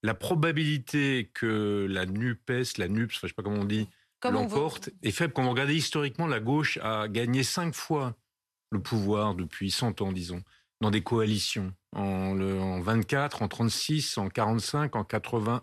la probabilité que la Nupes, la NUPS, enfin, je sais pas comment on dit, Comme l'emporte on vous... est faible. Quand on regarde historiquement, la gauche a gagné cinq fois le pouvoir depuis 100 ans, disons, dans des coalitions, en, le, en 24, en 36, en 45, en